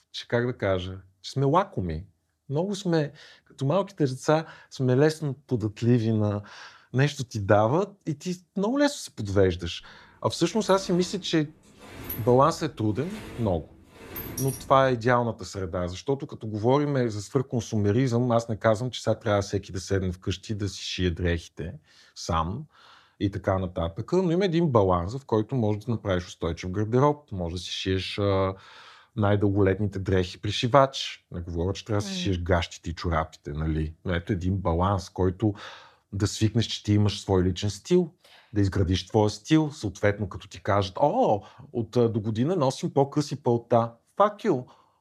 че как да кажа, че сме лакоми. Много сме, като малките деца, сме лесно податливи на нещо ти дават и ти много лесно се подвеждаш. А всъщност аз си мисля, че балансът е труден много. Но това е идеалната среда, защото като говорим за свръконсумеризъм, аз не казвам, че сега трябва всеки да седне вкъщи, да си шие дрехите сам и така нататък. Но има един баланс, в който можеш да направиш устойчив гардероб, можеш да си шиеш а, най-дълголетните дрехи пришивач. Не говоря, че трябва да си м-м. шиеш гащите и чорапите, нали? Но ето един баланс, който да свикнеш, че ти имаш свой личен стил, да изградиш твоя стил, съответно като ти кажат, о, от до година носим по-къси пълта. Фактил,